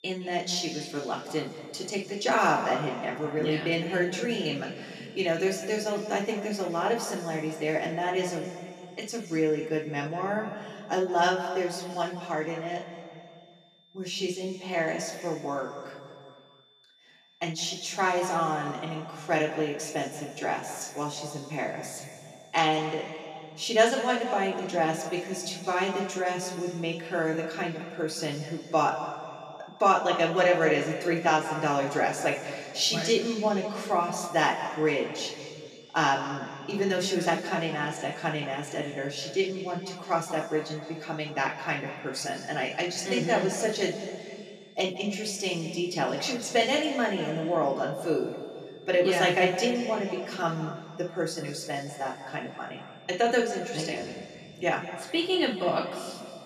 in that she was reluctant To take the job that had never really been her dream. You know, there's, there's a, I think there's a lot of similarities there. And that is a, it's a really good memoir. I love there's one part in it where she's in Paris for work and she tries on an incredibly expensive dress while she's in Paris. And she doesn't wind up buying the dress because to buy the dress would make her the kind of person who bought bought like a whatever it is a $3000 dress like she right. didn't want to cross that bridge um even though she was at cunne nast at Conde nast editor she didn't want to cross that bridge and becoming that kind of person and i i just think mm-hmm. that was such a an interesting detail like she would spend any money in the world on food but it yeah. was like i didn't want to become the person who spends that kind of money i thought that was interesting I get it. yeah speaking of books